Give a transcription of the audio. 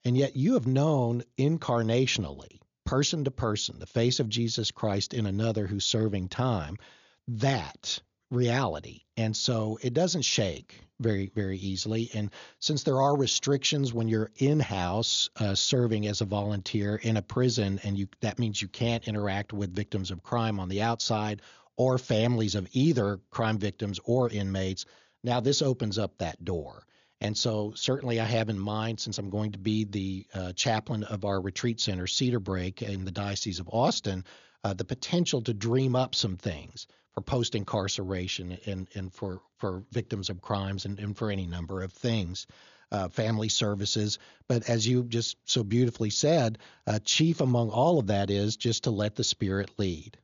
And yet you have known incarnationally. Person to person, the face of Jesus Christ in another who's serving time, that reality. And so it doesn't shake very, very easily. And since there are restrictions when you're in house uh, serving as a volunteer in a prison, and you, that means you can't interact with victims of crime on the outside or families of either crime victims or inmates, now this opens up that door. And so, certainly, I have in mind, since I'm going to be the uh, chaplain of our retreat center, Cedar Break, in the Diocese of Austin, uh, the potential to dream up some things for post incarceration and, and for, for victims of crimes and, and for any number of things, uh, family services. But as you just so beautifully said, uh, chief among all of that is just to let the Spirit lead.